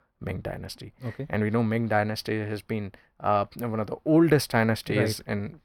ming dynasty okay. and we know ming dynasty has been uh, one of the oldest dynasties right. in